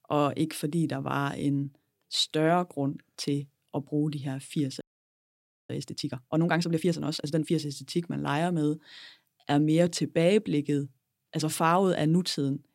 og ikke fordi der var en større grund til, at bruge de her 80'er-æstetikker. Og nogle gange så bliver 80'erne også, altså den 80'er-æstetik, man leger med, er mere tilbageblikket, altså farvet af nutiden,